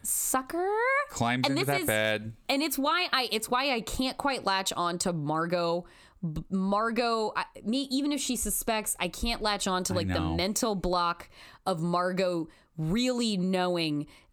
sucker. Climbed and into this that is, bed. And it's why I it's why I can't quite latch on to Margot B- Margot me, even if she suspects, I can't latch on to like the mental block of Margot really knowing